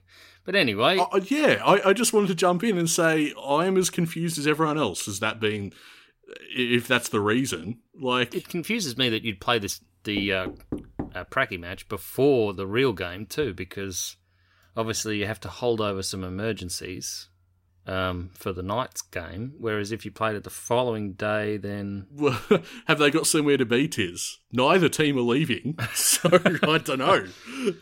but anyway uh, yeah I, I just wanted to jump in and say i am as confused as everyone else as that being if that's the reason like it confuses me that you'd play this the uh, uh, pracky match before the real game too because obviously you have to hold over some emergencies um, for the night's game. Whereas if you played it the following day, then well, have they got somewhere to be? Tiz? neither team are leaving, so I don't know.